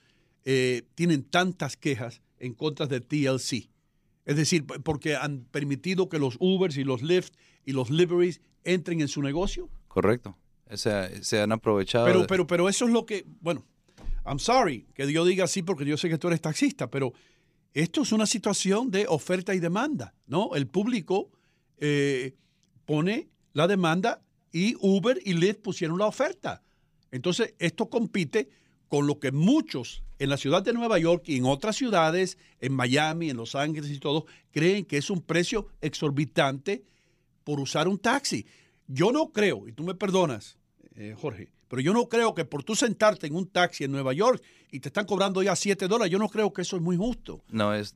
eh, tienen tantas quejas en contra del TLC? Es decir, porque han permitido que los Ubers y los Lyft y los Liveries entren en su negocio. Correcto. O sea, se han aprovechado. Pero, de... pero, pero eso es lo que, bueno, I'm sorry, que Dios diga así porque yo sé que tú eres taxista, pero... Esto es una situación de oferta y demanda, ¿no? El público eh, pone la demanda y Uber y Lyft pusieron la oferta. Entonces esto compite con lo que muchos en la ciudad de Nueva York y en otras ciudades, en Miami, en Los Ángeles y todo creen que es un precio exorbitante por usar un taxi. Yo no creo y tú me perdonas, eh, Jorge. Pero yo no creo que por tú sentarte en un taxi en Nueva York y te están cobrando ya 7 dólares, yo no creo que eso es muy justo. No es,